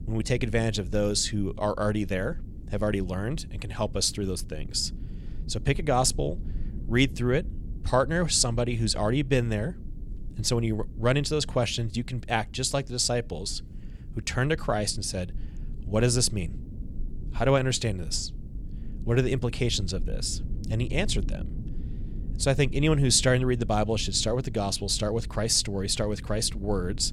when we take advantage of those who are already there, have already learned, and can help us through those things. So, pick a gospel, read through it, partner with somebody who's already been there. And so, when you run into those questions, you can act just like the disciples who turned to Christ and said, What does this mean? How do I understand this? What are the implications of this? And he answered them. So I think anyone who's starting to read the Bible should start with the gospel, start with Christ's story, start with Christ's words,